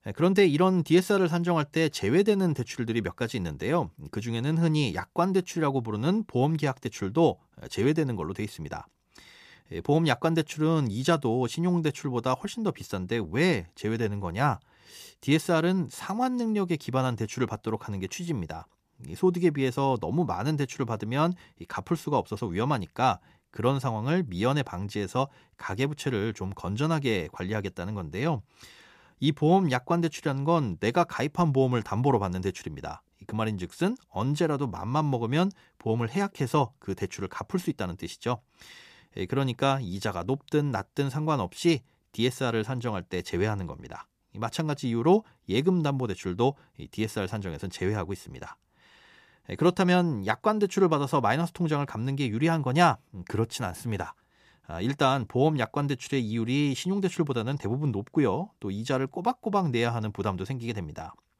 그런데 이런 DSR을 산정할 때 제외되는 대출들이 몇 가지 있는데요. 그 중에는 흔히 약관대출이라고 부르는 보험계약대출도 제외되는 걸로 되어 있습니다. 보험약관대출은 이자도 신용대출보다 훨씬 더 비싼데 왜 제외되는 거냐? DSR은 상환 능력에 기반한 대출을 받도록 하는 게 취지입니다. 소득에 비해서 너무 많은 대출을 받으면 갚을 수가 없어서 위험하니까 그런 상황을 미연에 방지해서 가계부채를 좀 건전하게 관리하겠다는 건데요. 이 보험 약관 대출이라는 건 내가 가입한 보험을 담보로 받는 대출입니다. 그 말인 즉슨 언제라도 맘만 먹으면 보험을 해약해서 그 대출을 갚을 수 있다는 뜻이죠. 그러니까 이자가 높든 낮든 상관없이 DSR을 산정할 때 제외하는 겁니다. 마찬가지 이유로 예금 담보 대출도 DSR 산정에서 제외하고 있습니다. 그렇다면 약관 대출을 받아서 마이너스 통장을 갚는 게 유리한 거냐? 그렇진 않습니다. 일단 보험 약관 대출의 이율이 신용대출보다는 대부분 높고요. 또 이자를 꼬박꼬박 내야 하는 부담도 생기게 됩니다.